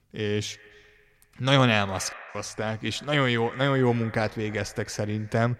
és nagyon elmaszkírozták, és nagyon jó, nagyon jó munkát végeztek szerintem.